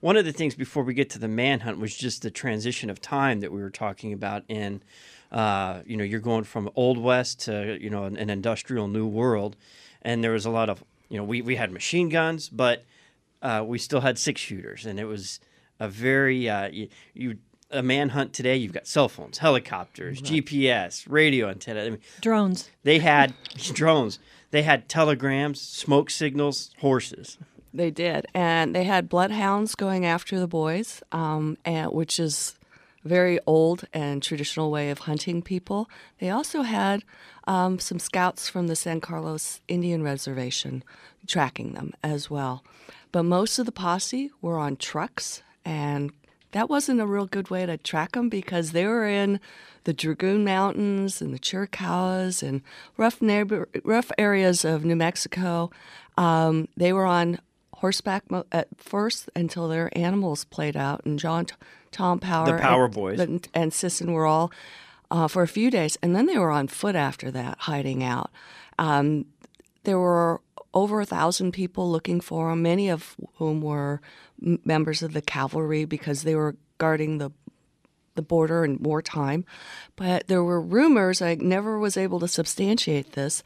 one of the things before we get to the manhunt was just the transition of time that we were talking about. In uh, you know, you're going from old west to you know an, an industrial new world, and there was a lot of you know we we had machine guns, but uh, we still had six shooters, and it was a very uh, you, you a manhunt today. You've got cell phones, helicopters, right. GPS, radio antenna, I mean, drones. They had drones. They had telegrams, smoke signals, horses. They did, and they had bloodhounds going after the boys, um, and, which is a very old and traditional way of hunting people. They also had um, some scouts from the San Carlos Indian Reservation tracking them as well. But most of the posse were on trucks, and that wasn't a real good way to track them because they were in the Dragoon Mountains and the Chiricahuas and rough, neighbor, rough areas of New Mexico. Um, they were on Horseback mo- at first until their animals played out, and John, T- Tom Power, the Power and Sisson were all uh, for a few days. And then they were on foot after that, hiding out. Um, there were over a thousand people looking for them, many of whom were m- members of the cavalry because they were guarding the the border in wartime, but there were rumors. I never was able to substantiate this